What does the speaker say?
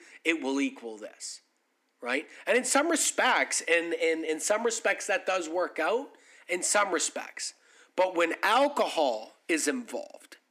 it will equal this. Right? And in some respects, and in, in, in some respects that does work out, in some respects. But when alcohol is involved,